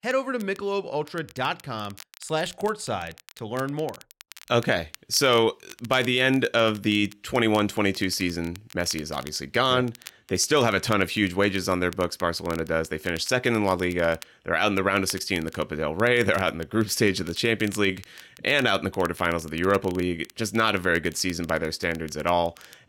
Head over to MichelobUltra.com slash courtside to learn more. Okay, so by the end of the 21-22 season, Messi is obviously gone. Right. They still have a ton of huge wages on their books. Barcelona does. They finished second in La Liga. They're out in the round of sixteen in the Copa del Rey. They're out in the group stage of the Champions League, and out in the quarterfinals of the Europa League. Just not a very good season by their standards at all.